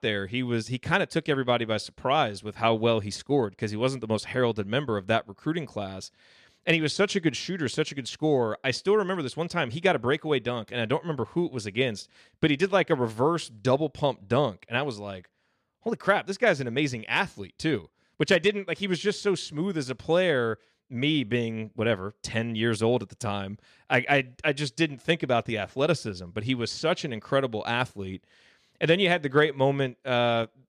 there, he was he kind of took everybody by surprise with how well he scored cuz he wasn't the most heralded member of that recruiting class. And he was such a good shooter, such a good scorer. I still remember this one time he got a breakaway dunk, and I don't remember who it was against, but he did like a reverse double pump dunk, and I was like, "Holy crap! This guy's an amazing athlete too." Which I didn't like. He was just so smooth as a player. Me being whatever ten years old at the time, I I, I just didn't think about the athleticism, but he was such an incredible athlete. And then you had the great moment